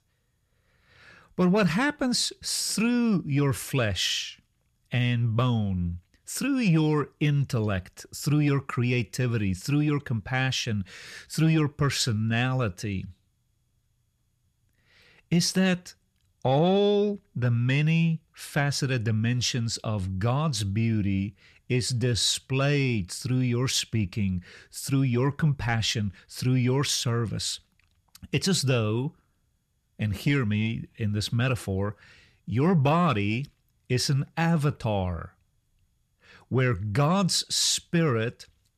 But what happens through your flesh and bone, through your intellect, through your creativity, through your compassion, through your personality, is that all the many faceted dimensions of God's beauty. Is displayed through your speaking, through your compassion, through your service. It's as though, and hear me in this metaphor, your body is an avatar where God's Spirit